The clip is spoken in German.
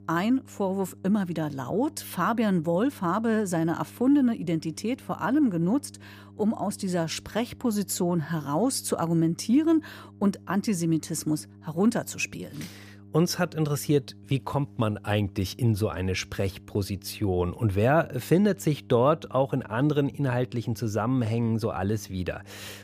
ein Vorwurf immer wieder laut. Fabian Wolf habe seine erfundene Identität vor allem genutzt, um aus dieser Sprechposition heraus zu argumentieren und Antisemitismus herunterzuspielen. Uns hat interessiert, wie kommt man eigentlich in so eine Sprechposition und wer findet sich dort auch in anderen inhaltlichen Zusammenhängen so alles wieder?